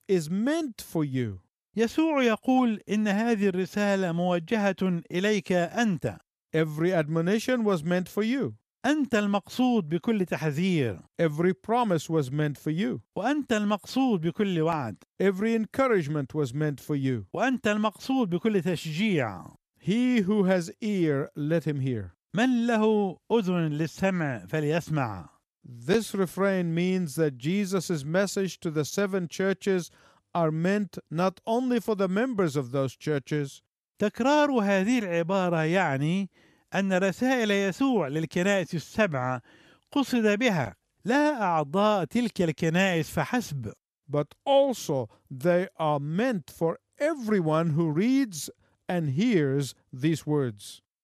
يسوع يقول ان هذه الرساله موجهه اليك انت. Every admonition was meant for you. انت المقصود بكل تحذير. Every promise was meant for you. وانت المقصود بكل وعد. Every encouragement was meant for you. وانت المقصود بكل تشجيع. He who has ear let him hear. من له أذن للسمع فليسمع This refrain means that Jesus' message to the seven churches are meant not only for the members of those churches تكرار هذه العبارة يعني أن رسائل يسوع للكنائس السبعة قصد بها لا أعضاء تلك الكنائس فحسب but also they are meant for everyone who reads and hears these words.